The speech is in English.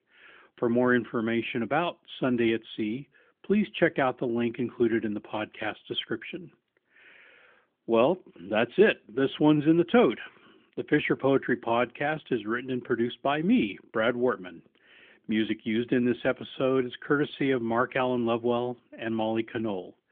For more information about Sunday at Sea, please check out the link included in the podcast description. Well, that's it. This one's in the tote. The Fisher Poetry Podcast is written and produced by me, Brad Wortman. Music used in this episode is courtesy of Mark Allen Lovewell and Molly Canole.